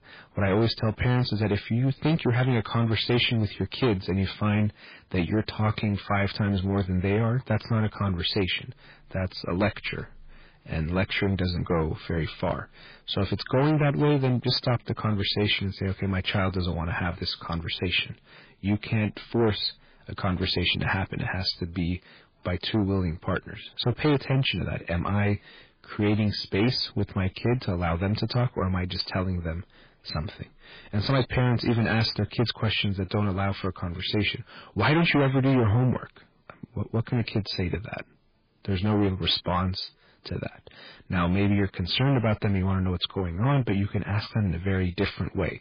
What I always tell parents is that if you think you're having a conversation with your kids and you find that you're talking five times more than they are, that's not a conversation. That's a lecture. And lecturing doesn't go very far. So if it's going that way, then just stop the conversation and say, okay, my child doesn't want to have this conversation. You can't force a conversation to happen, it has to be by two willing partners. So pay attention to that. Am I? Creating space with my kid to allow them to talk, or am I just telling them something? And sometimes parents even ask their kids questions that don't allow for a conversation. Why don't you ever do your homework? What, what can a kid say to that? There's no real response to that. Now, maybe you're concerned about them, you want to know what's going on, but you can ask that in a very different way.